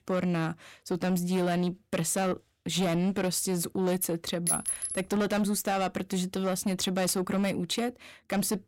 porna, jsou tam sdílený prsa žen prostě z ulice třeba, tak tohle tam zůstává, protože to vlastně třeba je soukromý účet, kam se